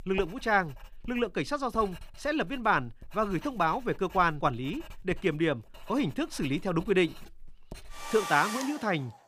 lực lượng vũ trang, lực lượng cảnh sát giao thông sẽ lập biên bản và gửi thông báo về cơ quan quản lý để kiểm điểm có hình thức xử lý theo đúng quy định thượng tá nguyễn hữu thành